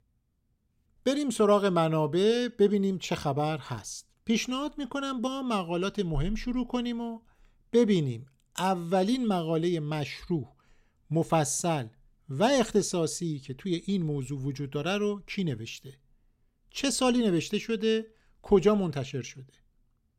بریم سراغ منابع ببینیم چه خبر هست پیشنهاد میکنم با مقالات مهم شروع کنیم و ببینیم اولین مقاله مشروع مفصل و اختصاصی که توی این موضوع وجود داره رو کی نوشته چه سالی نوشته شده کجا منتشر شده